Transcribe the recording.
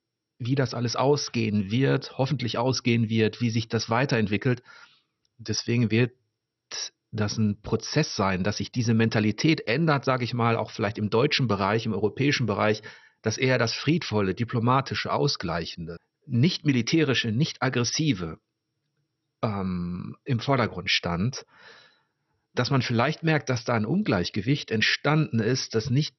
wie das alles ausgehen wird, hoffentlich ausgehen wird, wie sich das weiterentwickelt. Deswegen wird dass ein Prozess sein, dass sich diese Mentalität ändert, sage ich mal, auch vielleicht im deutschen Bereich, im europäischen Bereich, dass eher das friedvolle, diplomatische, ausgleichende, nicht-militärische, nicht-aggressive ähm, im Vordergrund stand, dass man vielleicht merkt, dass da ein Ungleichgewicht entstanden ist, das nicht